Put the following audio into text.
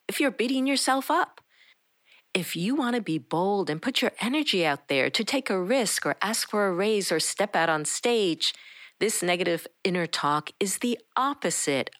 if you're beating yourself up. If you want to be bold and put your energy out there to take a risk or ask for a raise or step out on stage, this negative inner talk is the opposite